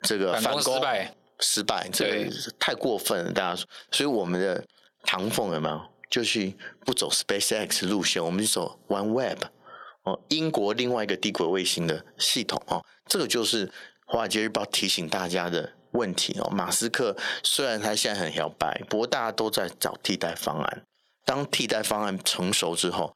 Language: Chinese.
这个攻反攻失败，失败、這個，对，太过分，了，大家說。所以我们的唐凤有没有，就是不走 SpaceX 路线，我们就走 OneWeb。哦，英国另外一个帝国卫星的系统哦，这个就是《华尔街日报》提醒大家的问题哦。马斯克虽然他现在很摇摆，不过大家都在找替代方案。当替代方案成熟之后